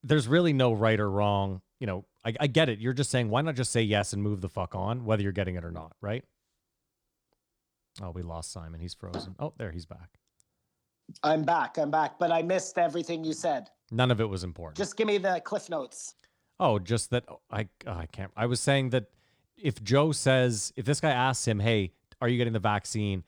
there's really no right or wrong. You know, I, I get it. You're just saying, why not just say yes and move the fuck on, whether you're getting it or not, right? Oh, we lost Simon. He's frozen. Oh, there he's back. I'm back. I'm back. But I missed everything you said. None of it was important. Just give me the cliff notes. Oh, just that oh, I, oh, I can't. I was saying that if Joe says, if this guy asks him, hey, are you getting the vaccine?